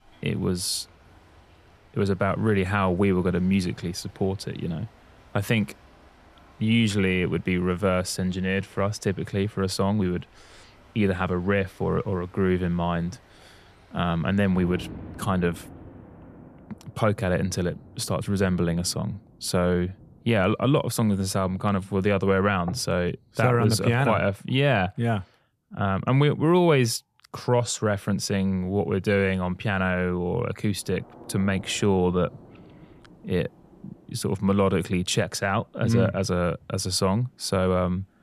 it was it was about really how we were going to musically support it, you know. I think usually it would be reverse engineered for us typically for a song. We would either have a riff or, or a groove in mind um, and then we would kind of poke at it until it starts resembling a song. So, yeah, a, a lot of songs in this album kind of were the other way around. So Is that, that around was a, quite a... Yeah. Yeah. Um, and we, we're always... Cross referencing what we're doing on piano or acoustic to make sure that it sort of melodically checks out as, mm. a, as a as a song. So um,